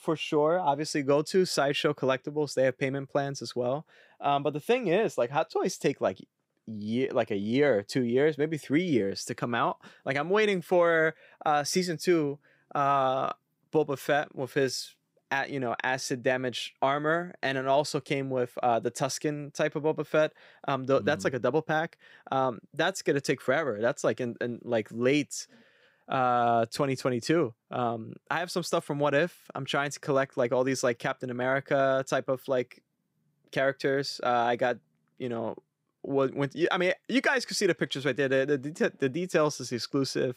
for sure, obviously go to Sideshow Collectibles, they have payment plans as well. Um but the thing is like hot toys take like year like a year or two years, maybe three years to come out. Like I'm waiting for uh season two, uh Boba Fett with his at, you know, acid damage armor, and it also came with uh, the Tuscan type of Boba Fett. Um, th- mm. That's like a double pack. Um, that's gonna take forever. That's like in, in like late uh, 2022. Um, I have some stuff from What If. I'm trying to collect like all these like Captain America type of like characters. Uh, I got you know what, what? I mean, you guys can see the pictures right there. The, the, deta- the details is